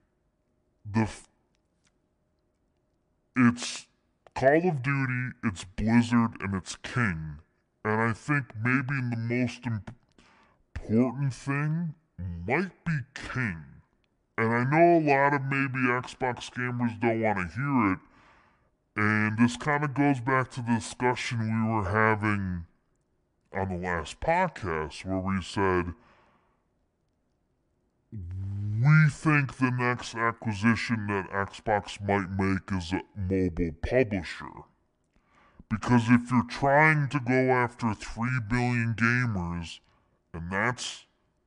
the f- it's call of duty it's blizzard and it's king and i think maybe the most imp- important thing might be king and i know a lot of maybe xbox gamers don't want to hear it and this kind of goes back to the discussion we were having on the last podcast where we said we think the next acquisition that xbox might make is a mobile publisher because if you're trying to go after 3 billion gamers and that's